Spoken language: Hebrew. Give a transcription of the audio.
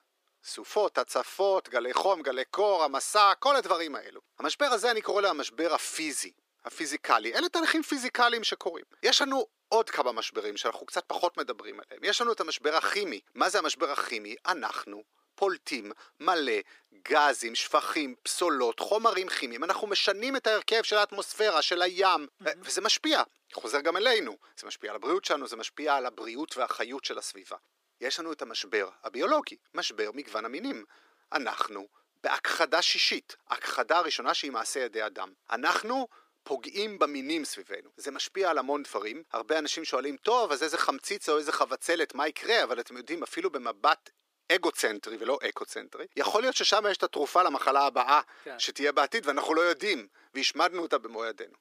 סופות, הצפות, גלי חום, גלי קור, המסע, כל הדברים האלו. המשבר הזה, אני קורא לו המשבר הפיזי. הפיזיקלי, אלה תהליכים פיזיקליים שקורים. יש לנו עוד כמה משברים שאנחנו קצת פחות מדברים עליהם. יש לנו את המשבר הכימי. מה זה המשבר הכימי? אנחנו פולטים מלא גזים, שפכים, פסולות, חומרים כימיים. אנחנו משנים את ההרכב של האטמוספירה, של הים, mm-hmm. ו- וזה משפיע, חוזר גם אלינו. זה משפיע על הבריאות שלנו, זה משפיע על הבריאות והחיות של הסביבה. יש לנו את המשבר הביולוגי, משבר מגוון המינים. אנחנו בהכחדה שישית, הכחדה הראשונה שהיא מעשה ידי אדם. אנחנו... פוגעים במינים סביבנו. זה משפיע על המון דברים. הרבה אנשים שואלים, טוב, אז איזה חמציצה או איזה חבצלת, מה יקרה? אבל אתם יודעים, אפילו במבט אגוצנטרי ולא אקוצנטרי. יכול להיות ששם יש את התרופה למחלה הבאה כן. שתהיה בעתיד, ואנחנו לא יודעים, והשמדנו אותה במו ידינו.